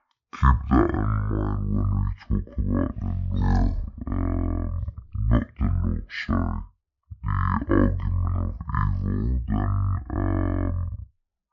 keep that in mind when we talk about the law yeah. um not the law sorry the argument of evil then um